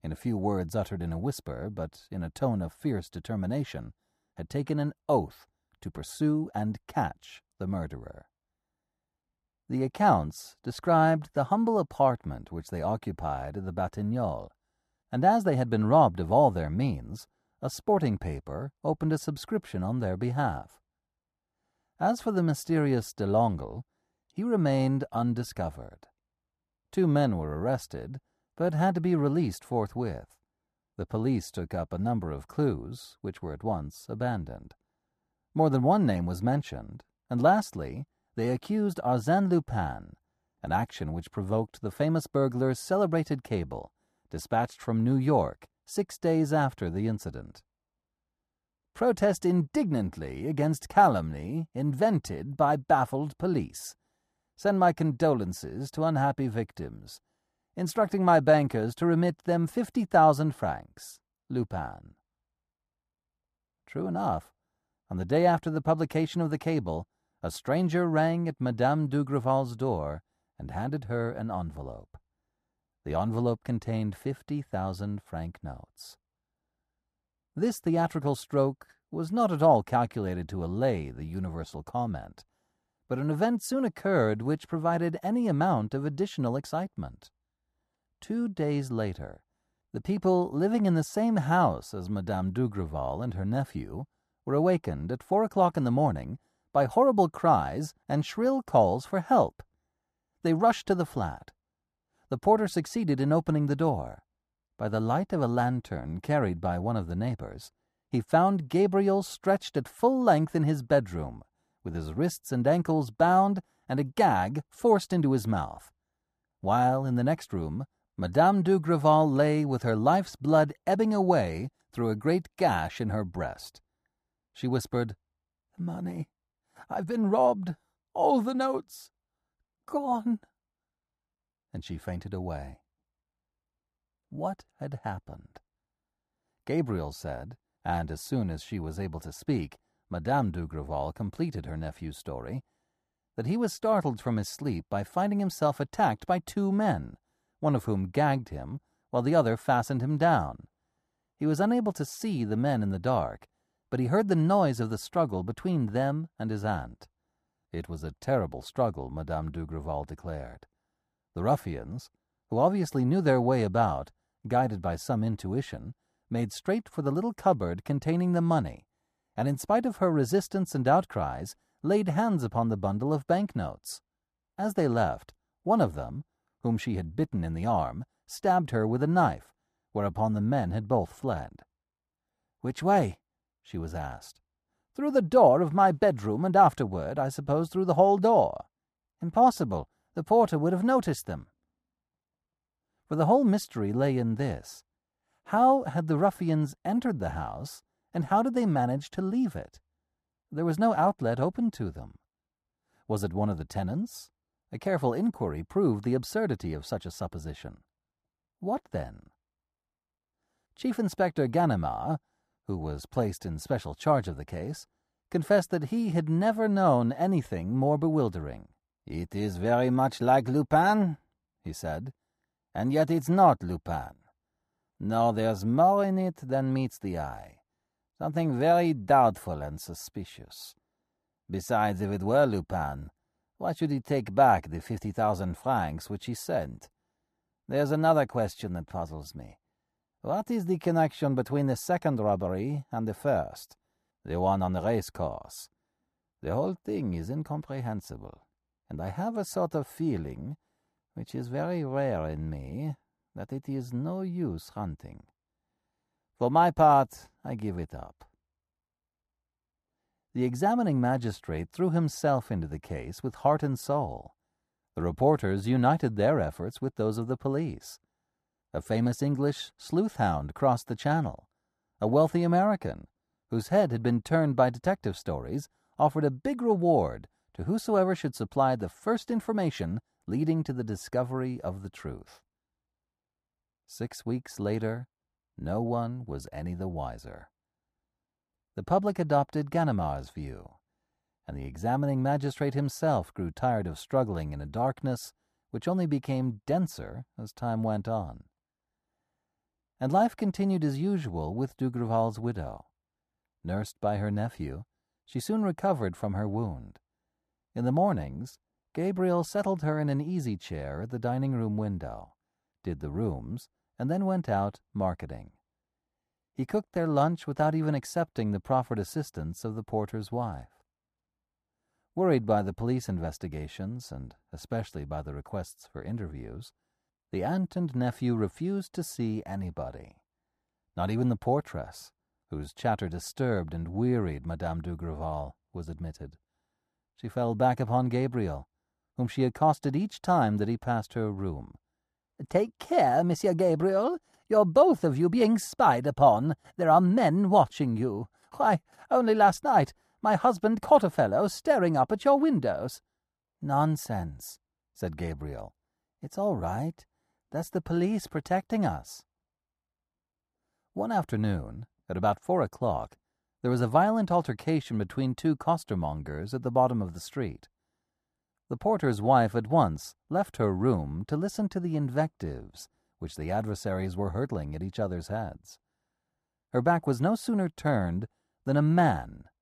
in a few words uttered in a whisper, but in a tone of fierce determination, had taken an oath to pursue and catch the murderer. The accounts described the humble apartment which they occupied at the Batignolles, and as they had been robbed of all their means, a sporting paper opened a subscription on their behalf. As for the mysterious de Longle, he remained undiscovered. Two men were arrested, but had to be released forthwith. The police took up a number of clues, which were at once abandoned. More than one name was mentioned, and lastly, they accused Arzan Lupin, an action which provoked the famous burglar's celebrated cable, dispatched from New York six days after the incident. Protest indignantly against calumny invented by baffled police. Send my condolences to unhappy victims, instructing my bankers to remit them 50,000 francs. Lupin. True enough, on the day after the publication of the cable, a stranger rang at Madame Dugreval's door and handed her an envelope. The envelope contained 50,000-franc notes. This theatrical stroke was not at all calculated to allay the universal comment, but an event soon occurred which provided any amount of additional excitement. Two days later, the people living in the same house as Madame Dugrival and her nephew were awakened at four o'clock in the morning by horrible cries and shrill calls for help. They rushed to the flat. The porter succeeded in opening the door. By the light of a lantern carried by one of the neighbours, he found Gabriel stretched at full length in his bedroom, with his wrists and ankles bound and a gag forced into his mouth, while in the next room Madame du Graval lay with her life's blood ebbing away through a great gash in her breast. She whispered, the money! I've been robbed! All the notes! Gone! And she fainted away. What had happened, Gabriel said, and as soon as she was able to speak, Madame greval completed her nephew's story, that he was startled from his sleep by finding himself attacked by two men, one of whom gagged him, while the other fastened him down. He was unable to see the men in the dark, but he heard the noise of the struggle between them and his aunt. It was a terrible struggle, Madame Dugrival declared. The ruffians, who obviously knew their way about, guided by some intuition made straight for the little cupboard containing the money and in spite of her resistance and outcries laid hands upon the bundle of bank-notes as they left one of them whom she had bitten in the arm stabbed her with a knife whereupon the men had both fled. which way she was asked through the door of my bedroom and afterward i suppose through the hall door impossible the porter would have noticed them. For the whole mystery lay in this. How had the ruffians entered the house, and how did they manage to leave it? There was no outlet open to them. Was it one of the tenants? A careful inquiry proved the absurdity of such a supposition. What then? Chief Inspector Ganema, who was placed in special charge of the case, confessed that he had never known anything more bewildering. It is very much like Lupin, he said. And yet, it's not Lupin. No, there's more in it than meets the eye. Something very doubtful and suspicious. Besides, if it were Lupin, why should he take back the fifty thousand francs which he sent? There's another question that puzzles me. What is the connection between the second robbery and the first, the one on the racecourse? The whole thing is incomprehensible, and I have a sort of feeling. Which is very rare in me, that it is no use hunting. For my part, I give it up. The examining magistrate threw himself into the case with heart and soul. The reporters united their efforts with those of the police. A famous English sleuthhound crossed the Channel. A wealthy American, whose head had been turned by detective stories, offered a big reward. To whosoever should supply the first information leading to the discovery of the truth. Six weeks later, no one was any the wiser. The public adopted Ganimard's view, and the examining magistrate himself grew tired of struggling in a darkness which only became denser as time went on. And life continued as usual with Dugrival's widow. Nursed by her nephew, she soon recovered from her wound. In the mornings, Gabriel settled her in an easy chair at the dining room window, did the rooms, and then went out marketing. He cooked their lunch without even accepting the proffered assistance of the porter's wife. Worried by the police investigations and especially by the requests for interviews, the aunt and nephew refused to see anybody. Not even the portress, whose chatter disturbed and wearied Madame DuGrival, was admitted. She fell back upon Gabriel, whom she accosted each time that he passed her room. Take care, monsieur Gabriel. you're both of you being spied upon. There are men watching you. Why only last night, my husband caught a fellow staring up at your windows. Nonsense, said Gabriel. It's all right. That's the police protecting us One afternoon at about four o'clock. There was a violent altercation between two costermongers at the bottom of the street. The porter's wife at once left her room to listen to the invectives which the adversaries were hurling at each other's heads. Her back was no sooner turned than a man,